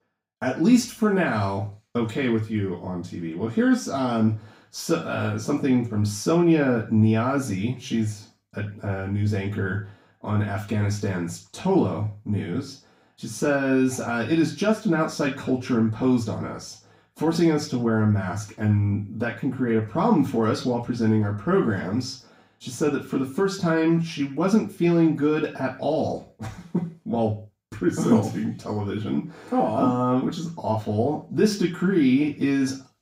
at least for now okay with you on TV. Well, here's um, so, uh, something from Sonia Niazzi. She's a, a news anchor on Afghanistan's Tolo News. She says uh, it is just an outside culture imposed on us. Forcing us to wear a mask and that can create a problem for us while presenting our programs. She said that for the first time, she wasn't feeling good at all while presenting oh. television, oh. Um, which is awful. This decree is